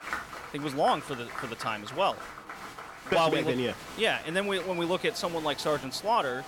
I think it was long for the for the time as well While we look, then, yeah yeah and then we, when we look at someone like Sergeant Slaughter